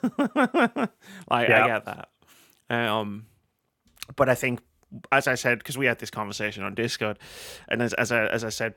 like, yep. I get that. Um, but I think, as I said, because we had this conversation on Discord, and as, as, I, as I said